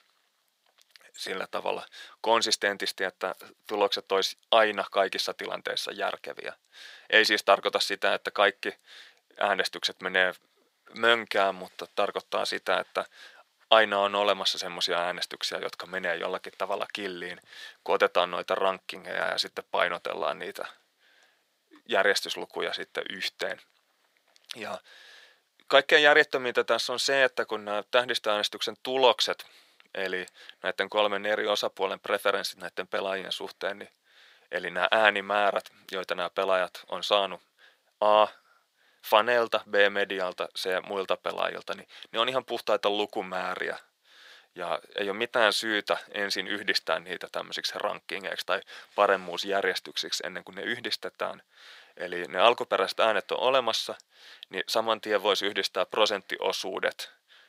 sillä tavalla konsistentisti, että tulokset olisivat aina kaikissa tilanteissa järkeviä. Ei siis tarkoita sitä, että kaikki äänestykset menee mönkään, mutta tarkoittaa sitä, että aina on olemassa semmoisia äänestyksiä, jotka menee jollakin tavalla killiin, kun otetaan noita rankingeja ja sitten painotellaan niitä järjestyslukuja sitten yhteen. Ja kaikkein järjettömintä tässä on se, että kun nämä tulokset Eli näiden kolmen eri osapuolen preferenssit näiden pelaajien suhteen, niin, eli nämä äänimäärät, joita nämä pelaajat on saanut A fanelta, B medialta, C muilta pelaajilta, niin ne niin on ihan puhtaita lukumääriä. Ja ei ole mitään syytä ensin yhdistää niitä tämmöisiksi rankingeiksi tai paremmuusjärjestyksiksi ennen kuin ne yhdistetään. Eli ne alkuperäiset äänet on olemassa, niin saman tien voisi yhdistää prosenttiosuudet